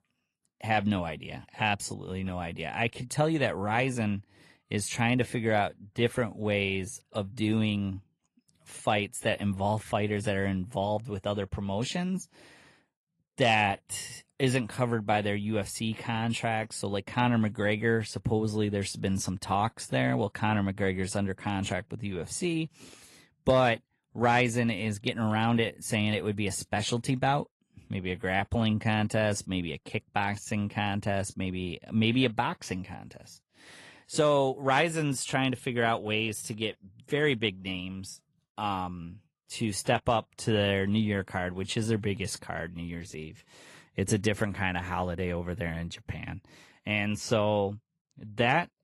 Have no idea, absolutely no idea. I could tell you that Ryzen is trying to figure out different ways of doing fights that involve fighters that are involved with other promotions that isn't covered by their ufc contracts so like connor mcgregor supposedly there's been some talks there well connor mcgregor's under contract with the ufc but ryzen is getting around it saying it would be a specialty bout maybe a grappling contest maybe a kickboxing contest maybe maybe a boxing contest so ryzen's trying to figure out ways to get very big names um to step up to their New Year card, which is their biggest card, New Year's Eve. It's a different kind of holiday over there in Japan. and so that